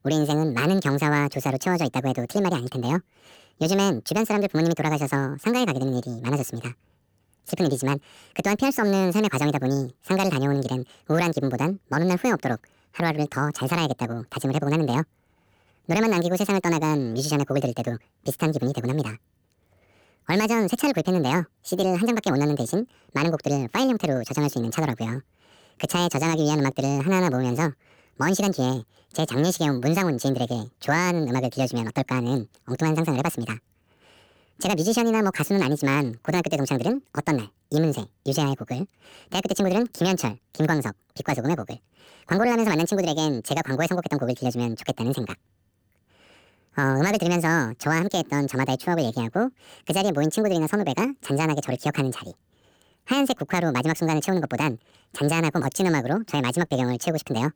우리 인생은 많은 경사와 조사로 채워져 있다고 해도 틀린 말이 아닐 텐데요. 요즘엔 주변 사람들 부모님이 돌아가셔서 상가에 가게 되는 일이 많아졌습니다. 슬픈 일이지만 그 또한 피할 수 없는 삶의 과정이다 보니 상가를 다녀오는 길엔 우울한 기분보단 먼 훗날 후회 없도록 하루하루를 더잘 살아야겠다고 다짐을 해보곤 하는데요. 노래만 남기고 세상을 떠나간 뮤지션의 곡을 들을 때도 비슷한 기분이 되곤 합니다. 얼마 전새 차를 구입했는데요. C D를 한 장밖에 못 넣는 대신 많은 곡들을 파일 형태로 저장할 수 있는 차더라고요. 그 차에 저장하기 위한 음악들을 하나하나 모으면서 먼 시간 뒤에 제 장례식에 온 문상훈 지인들에게. 좋아하는 음악을 들려주면 어떨까하는 엉뚱한 상상을 해봤습니다. 제가 뮤지션이나 뭐 가수는 아니지만 고등학교 때 동창들은 어떤 날 이문세, 유재하의 곡을, 대학교 때 친구들은 김현철 김광석, 빛과 소금의 곡을, 광고를 하면서 만난 친구들에겐 제가 광고에 선곡했던 곡을 들려주면 좋겠다는 생각. 어~ 음악을 들으면서 저와 함께했던 저마다의 추억을 얘기하고 그 자리에 모인 친구들이나 선후배가 잔잔하게 저를 기억하는 자리 하얀색 국화로 마지막 순간을 채우는 것보단 잔잔하고 멋진 음악으로 저의 마지막 배경을 채우고 싶은데요